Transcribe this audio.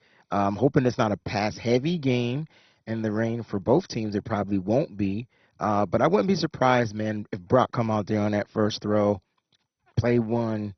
I'm hoping it's not a pass heavy game in the rain for both teams, it probably won't be. Uh, but I wouldn't be surprised, man, if Brock come out there on that first throw, play one.